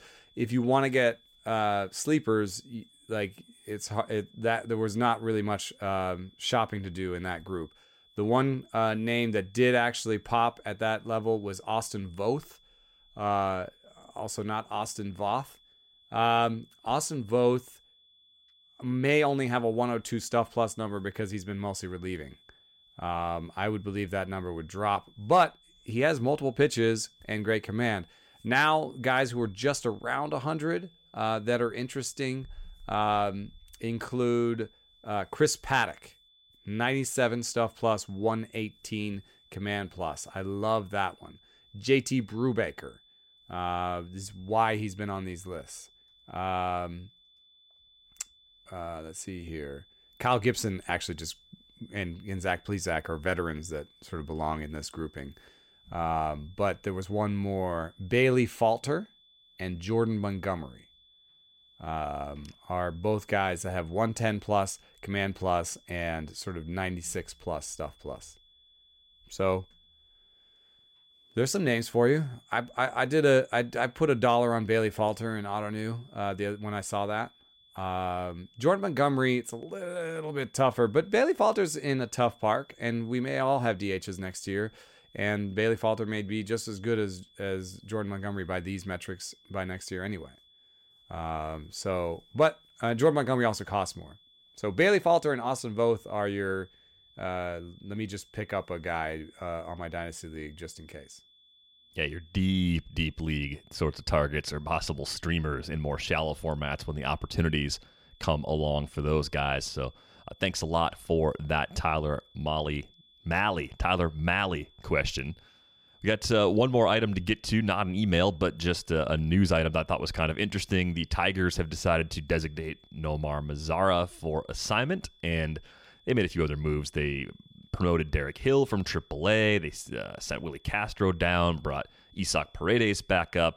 if you want to get uh sleepers, you like it's it, that there was not really much um, shopping to do in that group. The one uh, name that did actually pop at that level was Austin Voth, uh, also not Austin Voth. Um, Austin Voth may only have a 102 stuff plus number because he's been mostly relieving. Um, I would believe that number would drop, but he has multiple pitches and great command. Now, guys who are just around 100 uh, that are interesting. Um, include uh, Chris Paddock, 97 Stuff Plus, 118 Command Plus. I love that one. JT Brubaker, uh, this is why he's been on these lists. Um, uh, let's see here. Kyle Gibson actually just and, and Zach Plezak are veterans that sort of belong in this grouping. Um, but there was one more Bailey Falter and Jordan Montgomery. Um, are both guys that have 110 plus, command plus, and sort of 96 plus stuff plus. So there's some names for you. I, I, I did a, I, I put a dollar on Bailey Falter in auto new uh, the, when I saw that. Um, Jordan Montgomery, it's a little bit tougher, but Bailey Falter's in a tough park, and we may all have DHs next year. And Bailey Falter may be just as good as, as Jordan Montgomery by these metrics by next year anyway. Um. So, but uh Jordan Montgomery also costs more. So Bailey Falter and Austin Both are your. uh Let me just pick up a guy uh, on my Dynasty League just in case. Yeah, your deep, deep league sorts of targets or possible streamers in more shallow formats when the opportunities come along for those guys. So uh, thanks a lot for that, Tyler Molly Malley. Tyler Malley question. We got uh, one more item to get to. Not an email, but just a, a news item that I thought was kind of interesting. The Tigers have decided to designate Nomar Mazara for assignment, and they made a few other moves. They promoted Derek Hill from AAA, They uh, sent Willie Castro down, brought Isak Paredes back